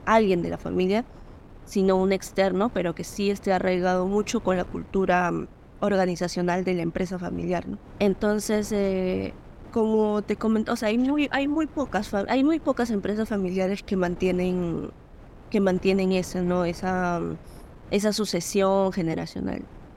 alguien de la familia. Sino un externo, pero que sí esté arraigado mucho con la cultura organizacional de la empresa familiar. ¿no? Entonces, eh, como te comentó, o sea, hay, muy, hay, muy fam- hay muy pocas empresas familiares que mantienen, que mantienen ese, ¿no? esa, esa sucesión generacional.